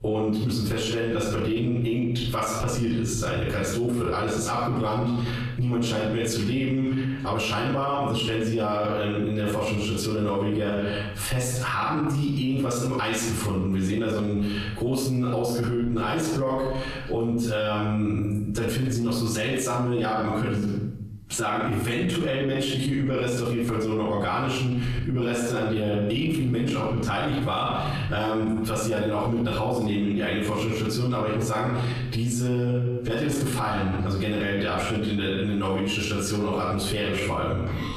und müssen feststellen, dass bei denen irgendwas passiert ist, eine Katastrophe. Alles ist abgebrannt, niemand scheint mehr zu leben. Aber scheinbar, und das stellen Sie ja in der Forschungsstation der Norweger fest, haben die irgendwas im Eis gefunden. Wir sehen da so einen großen, ausgehöhlten Eisblock. Und ähm, dann finden sie noch so seltsame, ja, man könnte sagen, eventuell menschliche Überreste, auf jeden Fall so eine organische Überreste, an der irgendwie ein Mensch auch beteiligt war. Ähm, was sie ja dann auch mit nach Hause nehmen in die eigene Forschungsstation. Aber ich muss sagen, diese... Wer hat dir das gefallen? Also generell der Abschnitt in der, in der norwegischen Station, auch atmosphärisch vor allem.